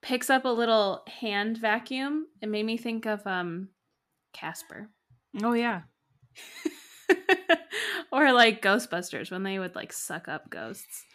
picks up a little hand vacuum. It made me think of um Casper. Oh yeah. Or like Ghostbusters when they would like suck up ghosts.